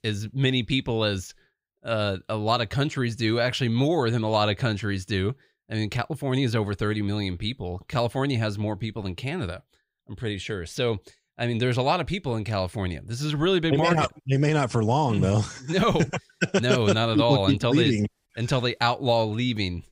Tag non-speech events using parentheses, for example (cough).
as many people as uh, a lot of countries do. Actually, more than a lot of countries do. I mean, California is over thirty million people. California has more people than Canada. I'm pretty sure. So, I mean, there's a lot of people in California. This is a really big market. They may not, they may not for long though. (laughs) no. No, not at all we'll until they, until they outlaw leaving.